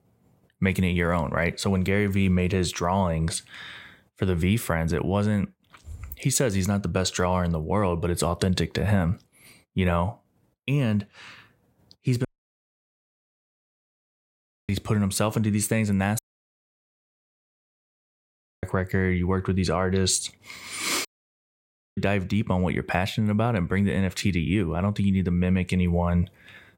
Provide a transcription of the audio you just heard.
making it your own right so when gary vee made his drawings for the v friends it wasn't he says he's not the best drawer in the world but it's authentic to him you know and He's been he's putting himself into these things, and that's track record, you worked with these artists, dive deep on what you're passionate about and bring the NFT to you. I don't think you need to mimic anyone,